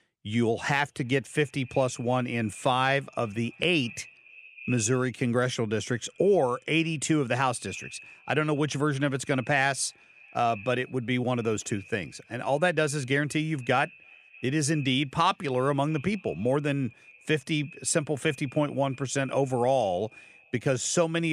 You'll have to get fifty plus one in five of the eight Missouri congressional districts, or eighty two of the House districts. I don't know which version of it's going to pass, uh, but it would be one of those two things. And all that does is guarantee you've got. It is indeed popular among the people more than 50 simple 50.1% overall because so many